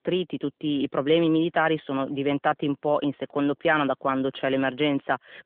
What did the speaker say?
tutti i problemi militari sono diventati un po' in secondo piano da quando c'è l'emergenza